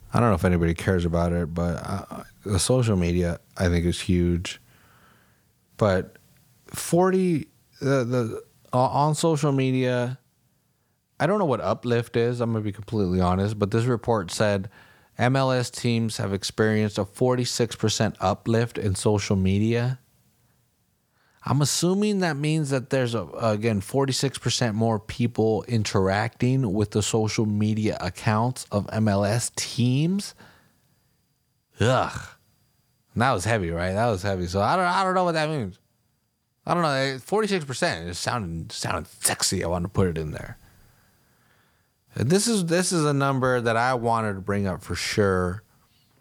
i don't know if anybody cares about it but uh, the social media i think is huge but 40 the, the, on social media i don't know what uplift is i'm going to be completely honest but this report said mls teams have experienced a 46% uplift in social media I'm assuming that means that there's a, again 46 percent more people interacting with the social media accounts of MLS teams. Ugh, and that was heavy, right? That was heavy. So I don't, I don't know what that means. I don't know. 46 percent It sounded, sounded, sexy. I want to put it in there. This is this is a number that I wanted to bring up for sure.